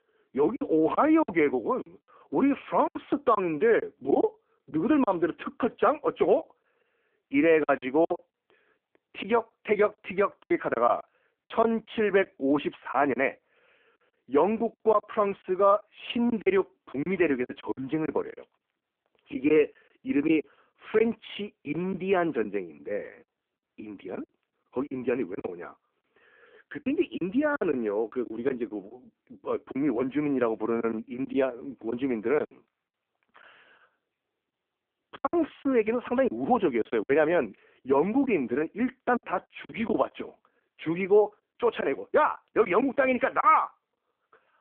여기 오하이오 계곡은. 우리 프랑스 땅인데, 뭐? 누구들 마음대로 특허짱? 어쩌고? 이래가지고, 티격, 태격, 티격 태격 하다가, 1754년에 영국과 프랑스가 신대륙, 북미대륙에서 전쟁을 벌여요. 이게 이름이 프렌치 인디안 전쟁인데, 인디안? 거기 인디안이 왜 나오냐? 그때 이제 인디아는요. 그 우리가 이제 그 북미 원주민이라고 부르는 인디아 원주민들은 프랑스에게는 상당히 우호적이었어요. 왜냐면 하 영국인들은 일단 다 죽이고 봤죠 죽이고 쫓아내고. 야, 여기 영국 땅이니까 나가.